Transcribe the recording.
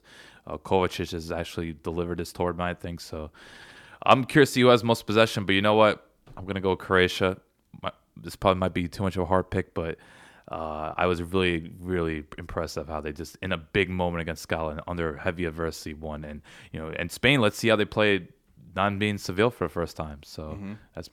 Uh, Kovačić has actually delivered this tournament, I think. So I'm curious to see who has most possession. But you know what? I'm gonna go with Croatia. This probably might be too much of a hard pick, but uh, I was really, really impressed of how they just, in a big moment against Scotland under heavy adversity, won. And, you know, in Spain, let's see how they played, not being Seville for the first time. So mm-hmm. that's